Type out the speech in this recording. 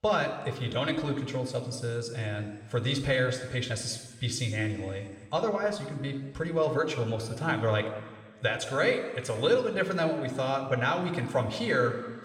But if you don't include controlled substances, and for these payers, the patient has to be seen annually. Otherwise, you can be pretty well virtual most of the time. They're like, "That's great. It's a little bit different than what we thought, but now we can from here